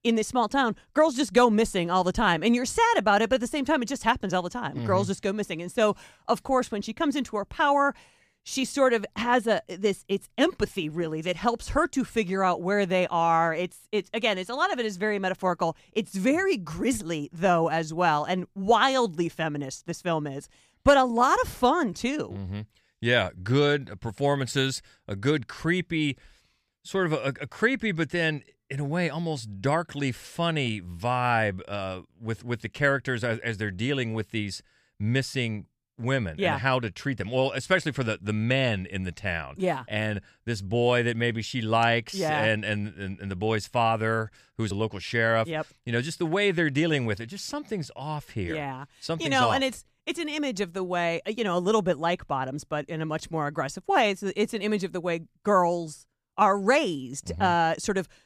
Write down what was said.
in this small town, girls just go missing all the time, and you're sad about it, but at the same time it just happens all the time. Mm-hmm. girls just go missing and so of course, when she comes into her power. She sort of has a this. It's empathy, really, that helps her to figure out where they are. It's it's again. It's a lot of it is very metaphorical. It's very grisly, though, as well, and wildly feminist. This film is, but a lot of fun too. Mm-hmm. Yeah, good performances. A good creepy, sort of a, a creepy, but then in a way almost darkly funny vibe uh, with with the characters as, as they're dealing with these missing. Women yeah. and how to treat them. Well, especially for the the men in the town. Yeah, and this boy that maybe she likes. Yeah. and and and the boy's father, who's a local sheriff. Yep, you know, just the way they're dealing with it. Just something's off here. Yeah, something you know, off. and it's it's an image of the way you know a little bit like Bottoms, but in a much more aggressive way. It's it's an image of the way girls are raised, mm-hmm. Uh sort of